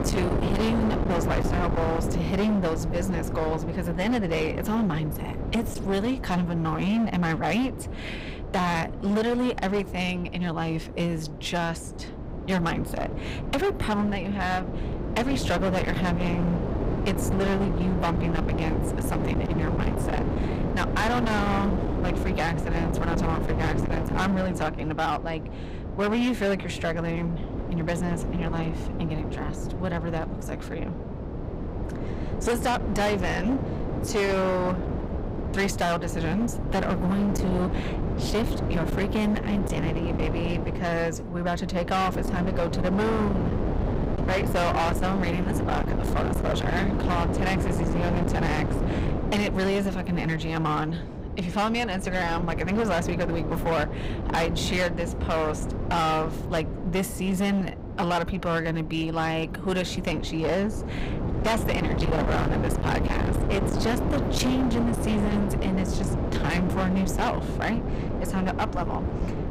to hitting those lifestyle goals, to hitting those business goals, because at the end of the day, it's all mindset. It's really kind of annoying. Am I right? That literally everything in your life is just. Your mindset. Every problem that you have, every struggle that you're having, it's literally you bumping up against something in your mindset. Now, I don't know, like freak accidents. We're not talking about freak accidents. I'm really talking about like wherever you feel like you're struggling in your business and your life and getting dressed, whatever that looks like for you. So let's d- dive in to three style decisions that are going to. Shift your freaking identity, baby, because we're about to take off. It's time to go to the moon. Right? So, also, I'm reading this book, full disclosure, called 10x is easier than 10x. And it really is a fucking energy I'm on. If you follow me on Instagram, like I think it was last week or the week before, I'd shared this post of like this season, a lot of people are gonna be like, who does she think she is? That's the energy that we're on in this podcast. It's just the change in the seasons, and it's just time for a new self, right? It's time to up level.